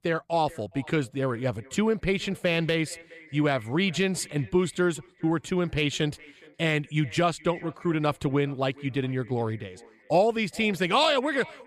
they're awful because they're, you have a too impatient fan base you have regents and boosters who are too impatient and you just don't recruit enough to win like you did in your glory days all these teams think oh yeah we're going